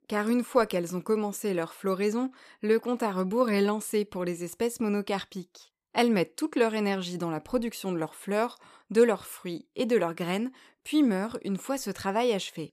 Car une fois qu'elles ont commencé leur floraison, le compte à rebours est lancé pour les espèces monocarpiques. Elles mettent toute leur énergie dans la production de leurs fleurs, de leurs fruits et de leurs graines, puis meurent une fois ce travail achevé.